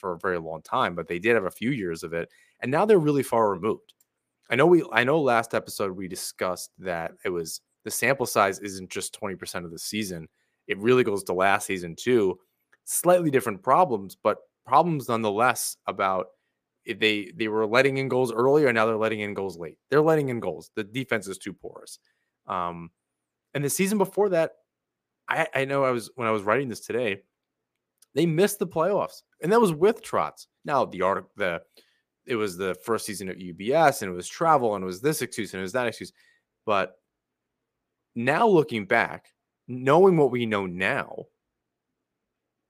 a very long time but they did have a few years of it and now they're really far removed i know we i know last episode we discussed that it was the sample size isn't just 20% of the season it really goes to last season too slightly different problems but problems nonetheless about if they they were letting in goals earlier and now they're letting in goals late they're letting in goals the defense is too porous um and the season before that I, I know i was when i was writing this today they missed the playoffs and that was with trots now the art the it was the first season at ubs and it was travel and it was this excuse and it was that excuse but now looking back knowing what we know now